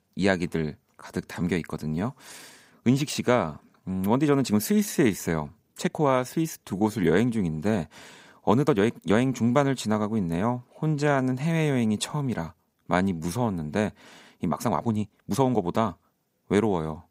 이야기들 가득 담겨 있거든요. 은식 씨가, 음, 원디저는 지금 스위스에 있어요. 체코와 스위스 두 곳을 여행 중인데 어느덧 여행 중반을 지나가고 있네요. 혼자 하는 해외여행이 처음이라 많이 무서웠는데 이 막상 와보니 무서운 거보다 외로워요.